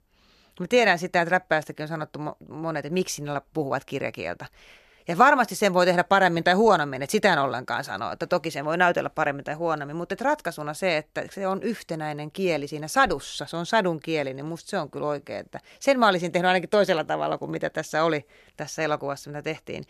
Mä tiedän sitä, että räppäästäkin on sanottu monet, että miksi niillä puhuvat kirjakieltä. Ja varmasti sen voi tehdä paremmin tai huonommin, että sitä en ollenkaan sanoa, että toki sen voi näytellä paremmin tai huonommin, mutta että ratkaisuna se, että se on yhtenäinen kieli siinä sadussa, se on sadun kieli, niin musta se on kyllä oikein, sen mä olisin tehnyt ainakin toisella tavalla kuin mitä tässä oli tässä elokuvassa, mitä tehtiin.